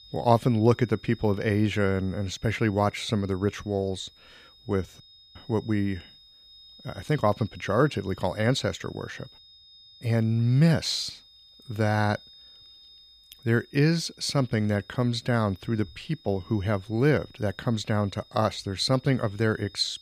we'll often look at the people of Asia and, and especially watch some of the rituals with. What we, I think, often pejoratively call ancestor worship, and miss that there is something that comes down through the people who have lived that comes down to us. There's something of their